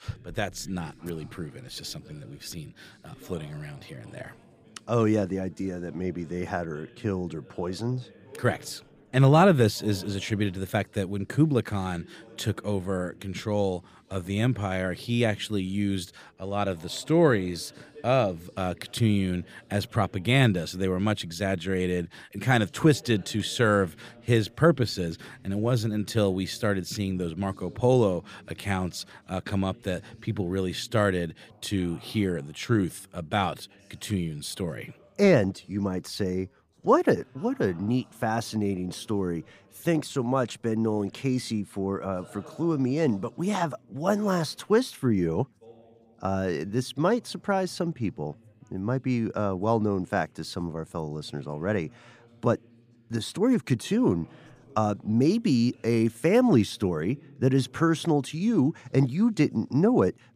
But that's not really proven. It's just something that we've seen uh, floating around here and there. Oh, yeah, the idea that maybe they had her killed or poisoned? Correct. And a lot of this is, is attributed to the fact that when Kublai Khan took over control of the empire, he actually used a lot of the stories of Khatun uh, as propaganda. So they were much exaggerated and kind of twisted to serve his purposes. And it wasn't until we started seeing those Marco Polo accounts uh, come up that people really started to hear the truth about Khatun's story. And you might say, what a what a neat fascinating story thanks so much ben nolan casey for uh, for cluing me in but we have one last twist for you uh, this might surprise some people it might be a well-known fact to some of our fellow listeners already but the story of katoon uh, maybe a family story that is personal to you and you didn't know it